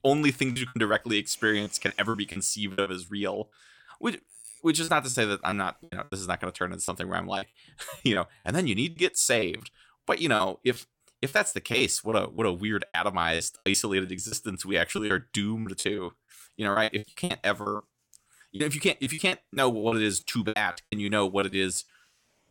only things you can directly experience can ever be conceived of as real. Which, which, is not to say that I'm not, you know, this is not going to turn into something where I'm like, you know, and then you need to get saved. But you know, if if that's the case, what a what a weird atomized, isolated existence we actually are doomed to, you know, right? If you can't ever, you know, if you can't if you can't know what it is to bat, Can you know what it is